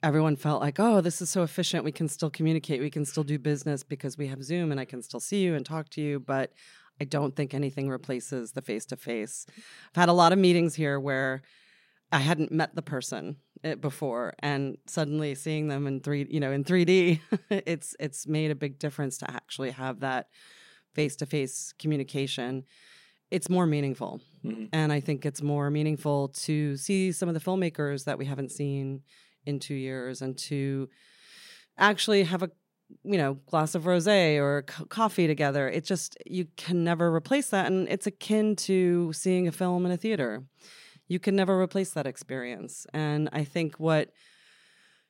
everyone felt like oh this is so efficient we can still communicate we can still do business because we have zoom and i can still see you and talk to you but i don't think anything replaces the face-to-face i've had a lot of meetings here where i hadn't met the person it before and suddenly seeing them in three you know in 3D it's it's made a big difference to actually have that face to face communication it's more meaningful mm-hmm. and i think it's more meaningful to see some of the filmmakers that we haven't seen in two years and to actually have a you know glass of rosé or c- coffee together it just you can never replace that and it's akin to seeing a film in a theater you can never replace that experience and i think what